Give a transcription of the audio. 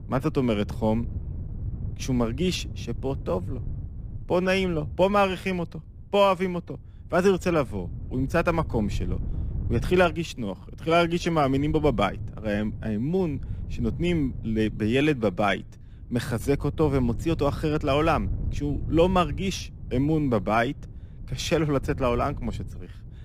מה זאת אומרת חום? כשהוא מרגיש שפה טוב לו, פה נעים לו, פה מעריכים אותו, פה אוהבים אותו, ואז הוא רוצה לבוא. הוא ימצא את המקום שלו, הוא יתחיל להרגיש נוח, הוא יתחיל להרגיש שמאמינים בו בבית. הרי האמון שנותנים בילד בבית מחזק אותו ומוציא אותו אחרת לעולם. כשהוא לא מרגיש אמון בבית, קשה לו לצאת לעולם כמו שצריך.